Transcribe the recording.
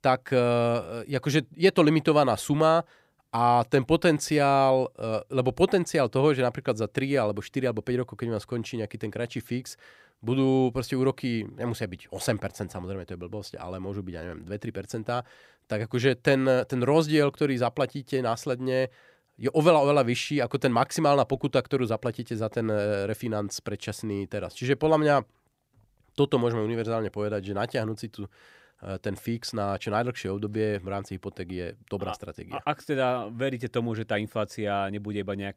tak uh, akože je to limitovaná suma a ten potenciál, lebo potenciál toho, že napríklad za 3 alebo 4 alebo 5 rokov, keď vám skončí nejaký ten kratší fix, budú proste úroky, nemusia byť 8%, samozrejme to je blbosť, ale môžu byť, ja neviem, 2-3%, tak akože ten, ten rozdiel, ktorý zaplatíte následne, je oveľa, oveľa vyšší ako ten maximálna pokuta, ktorú zaplatíte za ten refinanc predčasný teraz. Čiže podľa mňa toto môžeme univerzálne povedať, že natiahnuť si tú, ten fix na čo najdlhšie obdobie v rámci hypotéky je dobrá a, stratégia. A ak teda veríte tomu, že tá inflácia nebude iba